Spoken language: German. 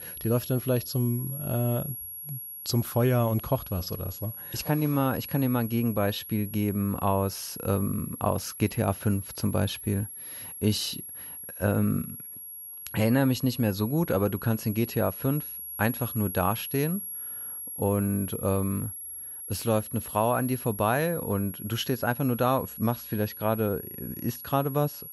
Die läuft dann vielleicht zum äh, zum Feuer und kocht was oder so? Ich kann dir mal, ich kann dir mal ein Gegenbeispiel geben aus, ähm, aus GTA 5 zum Beispiel. Ich ähm, erinnere mich nicht mehr so gut, aber du kannst in GTA 5 einfach nur dastehen und ähm, es läuft eine Frau an dir vorbei und du stehst einfach nur da, machst vielleicht gerade, isst gerade was,